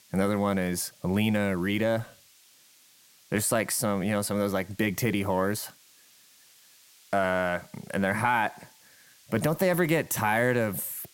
Another one is Alina Rita. There's like some, you know, some of those like big titty whores. Uh, and they're hot, but don't they ever get tired of,